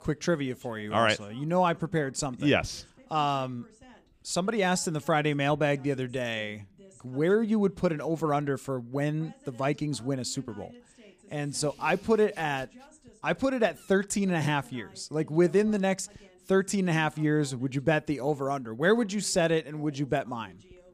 quick trivia for you. All Arslo. right, you know I prepared something. Yes. Um, somebody asked in the Friday mailbag the other day where you would put an over under for when the Vikings win a Super Bowl, and so I put it at I put it at 13 and a half years, like within the next. 13 and a half years, would you bet the over under? Where would you set it and would you bet mine?